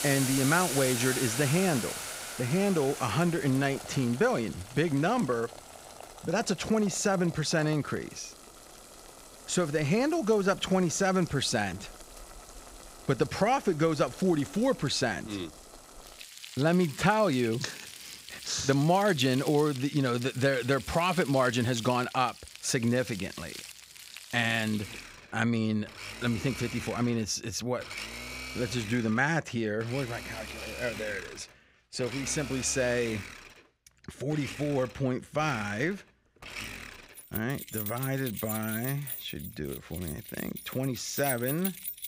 and the amount wagered is the handle the handle 119 billion big number but that's a 27% increase so if the handle goes up 27% but the profit goes up 44% mm. let me tell you the margin or the you know the, their their profit margin has gone up significantly and i mean let me think 54 i mean it's it's what let's just do the math here where's my calculator oh there it is so if we simply say 44.5, all right, divided by, should do it for me, I think,